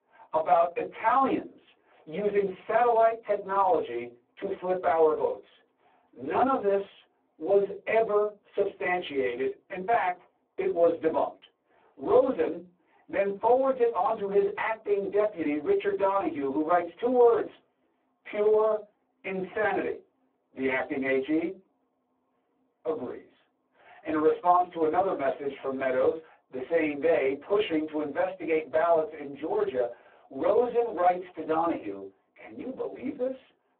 about Italians using satellite technology to flip our votes. None of this was ever substantiated. In fact, it was debunked. Rosen then forwards it on to his acting deputy, Richard Donahue, who writes two words pure insanity the acting ag agrees in a response to another message from meadows the same day pushing to investigate ballots in georgia rosen writes to donahue can you believe this